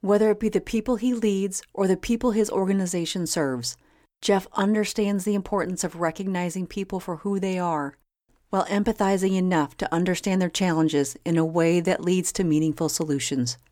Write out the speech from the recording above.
Whether it be the people he leads or the people his organization serves, Jeff understands the importance of recognizing people for who they are. While empathizing enough to understand their challenges in a way that leads to meaningful solutions.